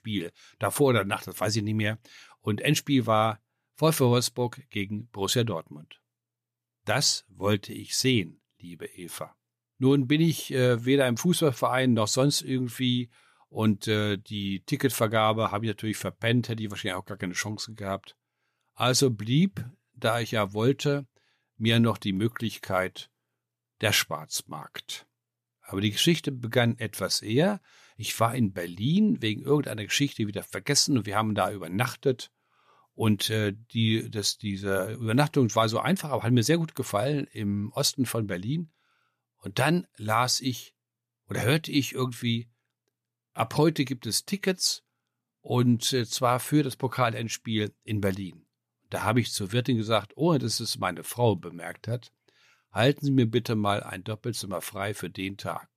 Davor oder danach, das weiß ich nicht mehr. Und Endspiel war für Wolfsburg gegen Borussia Dortmund. Das wollte ich sehen. Liebe Eva. Nun bin ich äh, weder im Fußballverein noch sonst irgendwie und äh, die Ticketvergabe habe ich natürlich verpennt, hätte ich wahrscheinlich auch gar keine Chance gehabt. Also blieb, da ich ja wollte, mir noch die Möglichkeit der Schwarzmarkt. Aber die Geschichte begann etwas eher. Ich war in Berlin wegen irgendeiner Geschichte wieder vergessen und wir haben da übernachtet. Und die, das, diese Übernachtung war so einfach, aber hat mir sehr gut gefallen im Osten von Berlin. Und dann las ich oder hörte ich irgendwie ab heute gibt es Tickets und zwar für das Pokalendspiel in Berlin. Da habe ich zur Wirtin gesagt, oh, das ist meine Frau bemerkt hat. Halten Sie mir bitte mal ein Doppelzimmer frei für den Tag.